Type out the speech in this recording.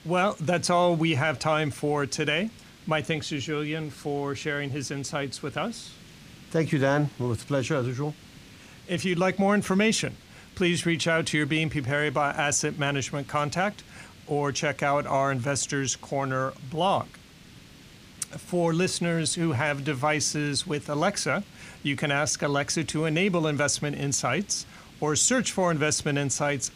Well, that's all we have time for today. My thanks to Julian for sharing his insights with us. Thank you, Dan. Well, it's a pleasure, as usual. If you'd like more information, please reach out to your bnp paribas asset management contact or check out our investors' corner blog. for listeners who have devices with alexa, you can ask alexa to enable investment insights or search for investment insights